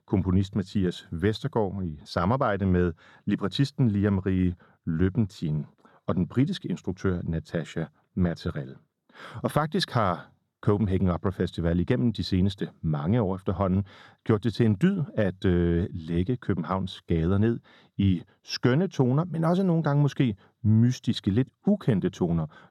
komponist Mathias Vestergaard i samarbejde med librettisten Lia Marie Løbentin og den britiske instruktør Natasha Materell. Og faktisk har Copenhagen Opera Festival igennem de seneste mange år efterhånden gjort det til en dyd at øh, lægge Københavns gader ned i skønne toner, men også nogle gange måske mystiske, lidt ukendte toner,